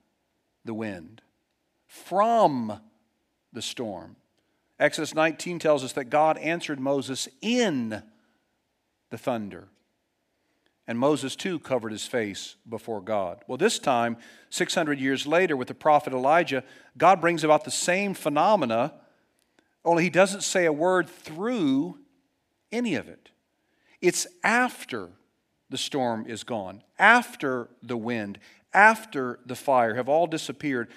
the wind, from the storm. Exodus 19 tells us that God answered Moses in the thunder. And Moses too covered his face before God. Well, this time, 600 years later, with the prophet Elijah, God brings about the same phenomena, only he doesn't say a word through any of it. It's after the storm is gone, after the wind. After the fire have all disappeared,